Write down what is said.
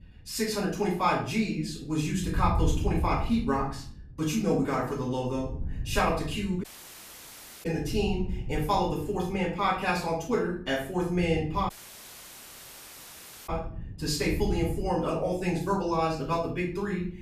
625 G's was used to cop those 25 Heat Rocks. But you know we got it for the low, though. Shout out to Cube and the team and follow the Fourth Man podcast on Twitter at Fourthman Pod. To stay fully informed on all things verbalized about the big three